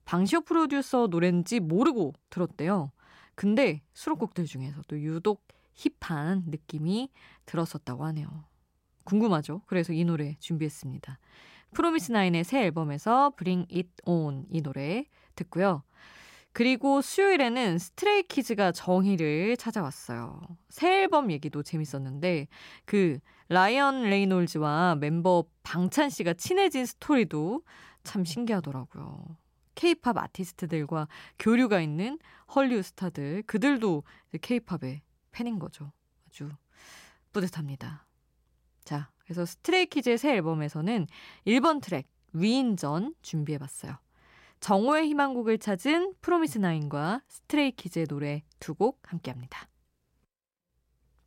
방시혁 프로듀서 노래인지 모르고 들었대요. 근데 수록곡들 중에서도 유독 힙한 느낌이 들었었다고 하네요. 궁금하죠? 그래서 이 노래 준비했습니다. 프로미스나인의 새 앨범에서 Bring It On 이 노래 듣고요. 그리고 수요일에는 스트레이 키즈가 정희를 찾아왔어요. 새 앨범 얘기도 재밌었는데 그 라이언 레이놀즈와 멤버 방찬 씨가 친해진 스토리도 참 신기하더라고요. K-팝 아티스트들과 교류가 있는 헐리우스타들 그들도 K-팝의 팬인 거죠. 아주 뿌듯합니다. 자, 그래서 스트레이 키즈의 새 앨범에서는 1번 트랙, 위인전 준비해봤어요. 정호의 희망곡을 찾은 프로미스 나인과 스트레이 키즈의 노래 두곡 함께합니다.